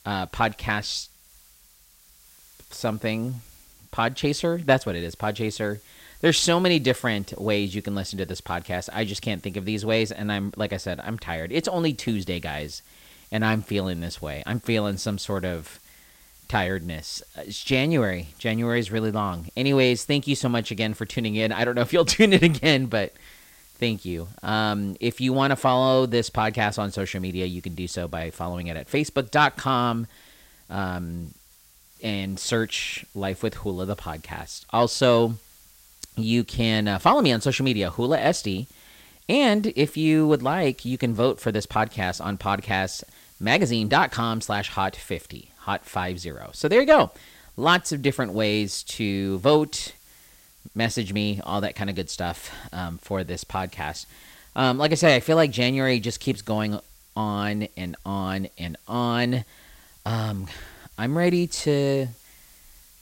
Uh, podcast something? Pod chaser? That's what it is. Pod chaser. There's so many different ways you can listen to this podcast. I just can't think of these ways. And I'm, like I said, I'm tired. It's only Tuesday, guys. And I'm feeling this way. I'm feeling some sort of tiredness. Uh, it's January. January is really long. Anyways, thank you so much again for tuning in. I don't know if you'll tune in again, but thank you um, if you want to follow this podcast on social media you can do so by following it at facebook.com um, and search life with hula the podcast also you can uh, follow me on social media hula sd and if you would like you can vote for this podcast on podcastmagazine.com slash hot 50 hot 50 so there you go lots of different ways to vote message me all that kind of good stuff um, for this podcast um, like I say I feel like January just keeps going on and on and on um, I'm ready to